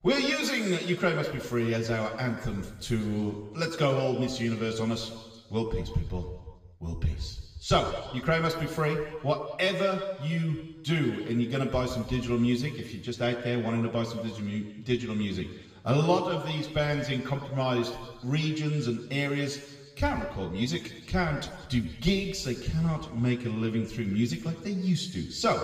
we're using Ukraine must be free as our anthem to uh, let's go all Miss Universe on us. Will peace, people, will peace. So Ukraine must be free. Whatever you. Do and you're going to buy some digital music if you're just out there wanting to buy some digital music. A lot of these bands in compromised regions and areas can't record music, can't do gigs, they cannot make a living through music like they used to. So,